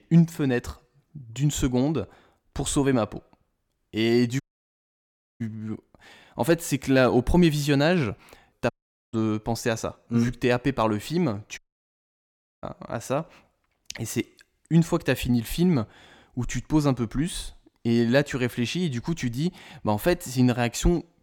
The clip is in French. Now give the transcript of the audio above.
une fenêtre d'une seconde pour sauver ma peau Et du tu. En fait, c'est que là, au premier visionnage, t'as de penser à ça. Mmh. Vu que tu es happé par le film, tu à ça. Et c'est une fois que tu as fini le film où tu te poses un peu plus. Et là, tu réfléchis et du coup, tu dis, bah, en fait, c'est une réaction